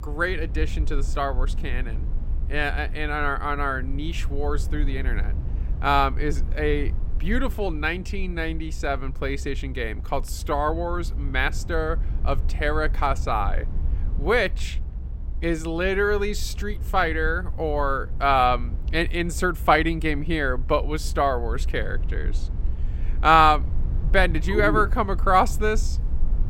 great addition to the Star Wars canon, and, and on our on our niche wars through the internet, um, is a beautiful 1997 PlayStation game called Star Wars Master of Terra Kassai, which. Is literally Street Fighter or um an insert fighting game here, but with Star Wars characters. Um Ben, did you Ooh. ever come across this?